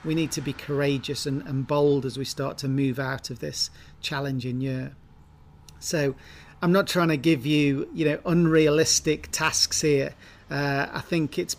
we need to be courageous and, and bold as we start to move out of this challenging year so i'm not trying to give you you know unrealistic tasks here uh, i think it's